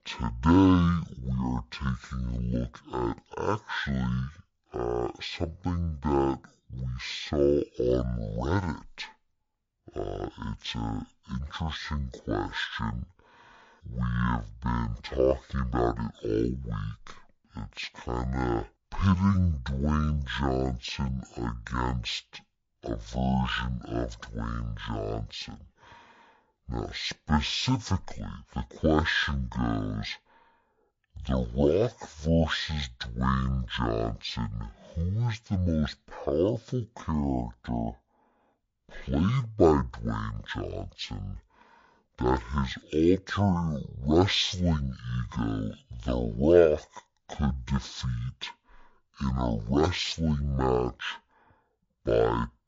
Today, we are taking a look at actually uh, something that we saw on Reddit. Uh, it's an interesting question. We have been talking about it all week. It's kind of pitting Dwayne Johnson against a version of Dwayne Johnson. Now, specifically, the question goes: The Rock versus Dwayne Johnson. Who is the most powerful character played by Dwayne Johnson that his alter wrestling ego, The Rock, could defeat in a wrestling match by